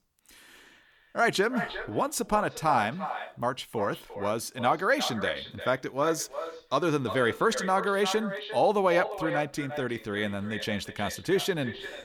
All right, Jim. Once upon a time, March 4th was Inauguration Day. In fact, it was, other than the very first inauguration, all the way up through 1933. And then they changed the Constitution, and